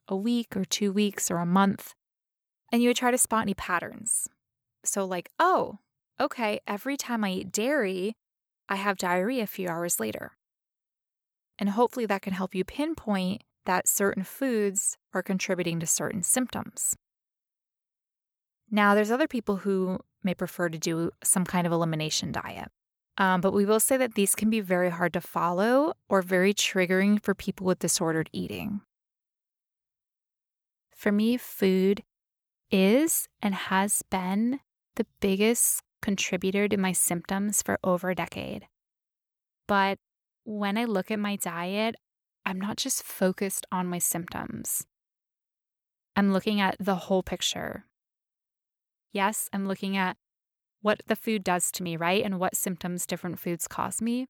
a week or two weeks or a month, and you would try to spot any patterns. So, like, oh, okay, every time I eat dairy, I have diarrhea a few hours later. And hopefully, that can help you pinpoint that certain foods are contributing to certain symptoms. Now, there's other people who may prefer to do some kind of elimination diet, um, but we will say that these can be very hard to follow or very triggering for people with disordered eating. For me, food is and has been the biggest contributor to my symptoms for over a decade. But when I look at my diet, I'm not just focused on my symptoms, I'm looking at the whole picture. Yes, I'm looking at what the food does to me, right? And what symptoms different foods cause me.